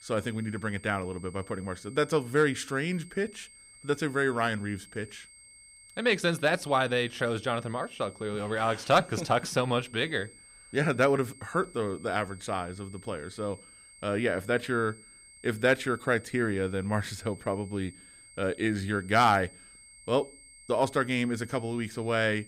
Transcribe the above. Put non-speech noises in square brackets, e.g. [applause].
so I think we need to bring it down a little bit by putting Marsh. That's a very strange pitch. But that's a very Ryan Reeves pitch. It makes sense. That's why they chose Jonathan Marshall clearly over Alex Tuck because [laughs] Tuck's so much bigger. Yeah, that would have hurt the, the average size of the player. So, uh, yeah, if that's your if that's your criteria, then Marshall probably uh, is your guy. Well, the All Star game is a couple of weeks away.